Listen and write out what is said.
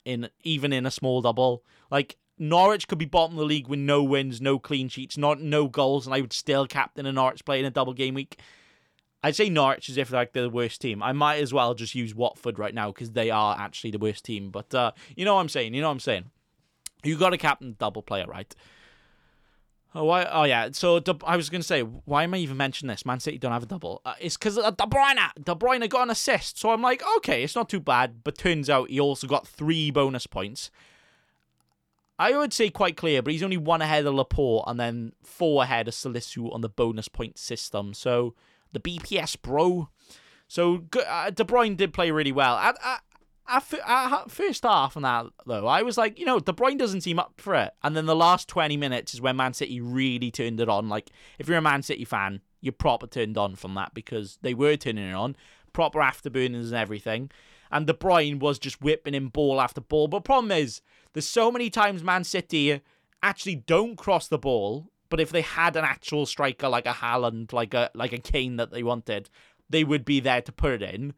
in even in a small double. Like Norwich could be bottom of the league with no wins, no clean sheets, not no goals, and I would still captain a Norwich player in a double game week. I say Norwich as if like they're the worst team. I might as well just use Watford right now because they are actually the worst team. But uh, you know what I'm saying. You know what I'm saying. You got a captain double player, right? Oh, why? Oh, yeah. So I was gonna say, why am I even mentioning this? Man City don't have a double. Uh, it's because De Bruyne, De Bruyne got an assist, so I'm like, okay, it's not too bad. But turns out he also got three bonus points. I would say quite clear, but he's only one ahead of Laporte and then four ahead of Solisu on the bonus point system. So. The BPS bro. So, uh, De Bruyne did play really well. At, at, at, at first half on that, though, I was like, you know, De Bruyne doesn't seem up for it. And then the last 20 minutes is when Man City really turned it on. Like, if you're a Man City fan, you're proper turned on from that because they were turning it on. Proper afterburners and everything. And De Bruyne was just whipping him ball after ball. But problem is, there's so many times Man City actually don't cross the ball. But if they had an actual striker like a Halland, like a like a cane that they wanted, they would be there to put it in.